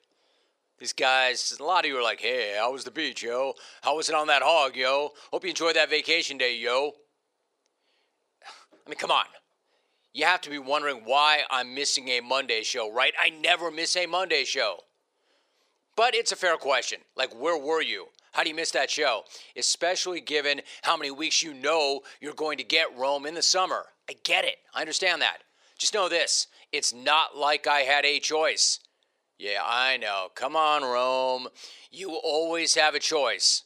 These guys, a lot of you are like, hey, how was the beach, yo? How was it on that hog, yo? Hope you enjoyed that vacation day, yo. I mean, come on. You have to be wondering why I'm missing a Monday show, right? I never miss a Monday show. But it's a fair question. Like, where were you? How do you miss that show? Especially given how many weeks you know you're going to get Rome in the summer. I get it. I understand that. Just know this it's not like I had a choice. Yeah, I know. Come on, Rome. You always have a choice.